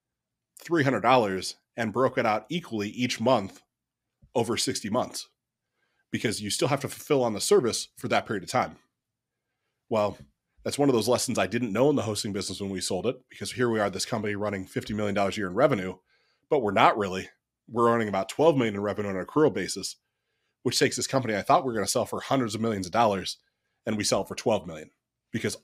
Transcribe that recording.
$300 and broke it out equally each month over 60 months because you still have to fulfill on the service for that period of time well that's one of those lessons i didn't know in the hosting business when we sold it because here we are this company running $50 million a year in revenue but we're not really we're earning about $12 million in revenue on an accrual basis which takes this company i thought we were going to sell for hundreds of millions of dollars and we sell for 12 million because